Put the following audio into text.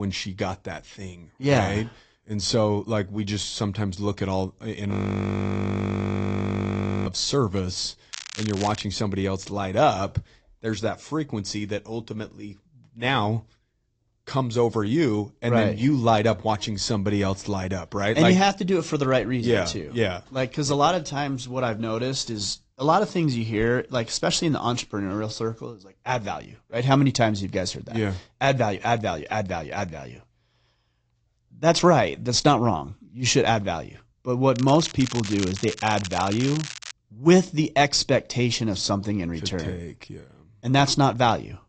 she got that thing. Yeah. Right? And so, like, we just sometimes look at all in of service and you're watching somebody else light up, there's that frequency that ultimately now comes over you and right. then you light up watching somebody else light up, right? And like, you have to do it for the right reason yeah, too. Yeah, like because a lot of times what I've noticed is a lot of things you hear, like especially in the entrepreneurial circle, is like add value, right? How many times have you guys heard that? Yeah, add value, add value, add value, add value. That's right. That's not wrong. You should add value, but what most people do is they add value with the expectation of something in to return. Take, yeah, and that's not value.